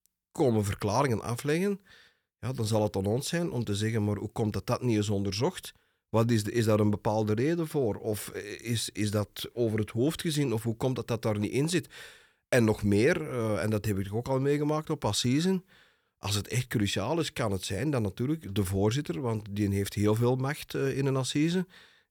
komen verklaringen afleggen, ja, dan zal het aan ons zijn om te zeggen: Maar hoe komt dat dat niet eens onderzocht? Wat is onderzocht? Is daar een bepaalde reden voor? Of is, is dat over het hoofd gezien? Of hoe komt dat dat daar niet in zit? En nog meer, en dat heb ik ook al meegemaakt op Assisen, als het echt cruciaal is, kan het zijn dat natuurlijk de voorzitter, want die heeft heel veel macht in een Assisen,